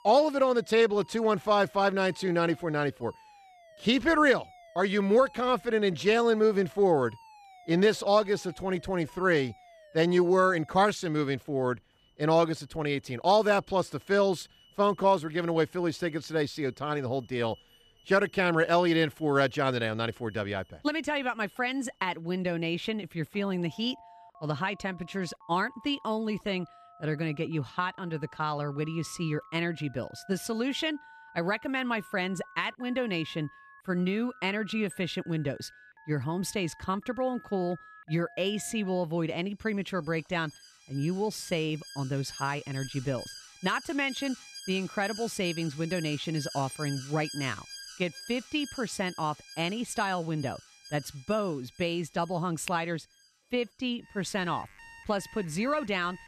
all of it on the table at 215-592-9494. Keep it real. Are you more confident in Jalen moving forward in this August of 2023 than you were in Carson moving forward in August of 2018? All that plus the Phil's phone calls. We're giving away Phillies tickets today. See Ohtani, the whole deal. Jutter camera, Elliot in for uh, John today on 94 WIP. Let me tell you about my friends at Window Nation. If you're feeling the heat, well, the high temperatures aren't the only thing that are going to get you hot under the collar. Where do you see your energy bills? The solution I recommend my friends at Window Nation for new energy efficient windows. Your home stays comfortable and cool. Your AC will avoid any premature breakdown, and you will save on those high energy bills. Not to mention the incredible savings Window Nation is offering right now. Get 50% off any style window that's bows, bays, double hung sliders 50% off. Plus, put zero down